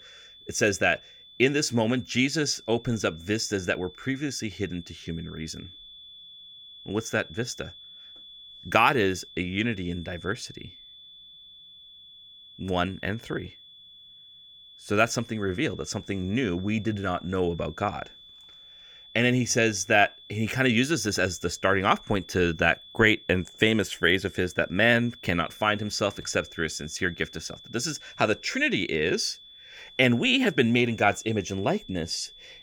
it says that in this moment Jesus opens up vistas that were previously hidden to human reason well, what's that vista God is a unity in diversity. One and three. So that's something revealed. That's something new we did not know about God. And then he says that he kind of uses this as the starting off point to that great and famous phrase of his that man cannot find himself except through a sincere gift of self. This is how the Trinity is. And we have been made in God's image and likeness.